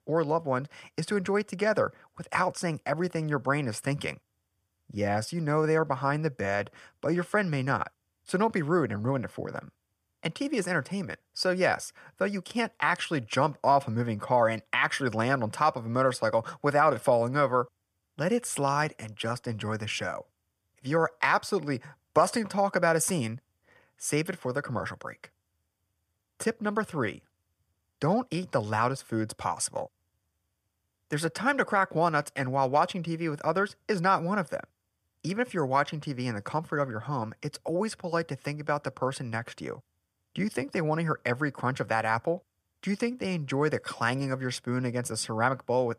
or loved ones is to enjoy it together without saying everything your brain is thinking. Yes, you know they are behind the bed, but your friend may not. So don't be rude and ruin it for them. And TV is entertainment. So yes, though you can't actually jump off a moving car and actually land on top of a motorcycle without it falling over, let it slide and just enjoy the show. If you're absolutely busting to talk about a scene, save it for the commercial break. Tip number 3: Don't eat the loudest foods possible. There's a time to crack walnuts and while watching TV with others is not one of them. Even if you're watching TV in the comfort of your home, it's always polite to think about the person next to you. Do you think they want to hear every crunch of that apple? Do you think they enjoy the clanging of your spoon against a ceramic bowl